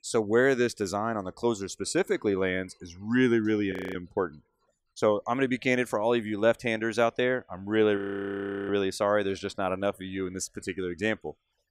so where this design on the closer specifically lands is really, really important. So I'm gonna be candid for all of you left handers out there. I'm really, really sorry there's just not enough of you in this particular example.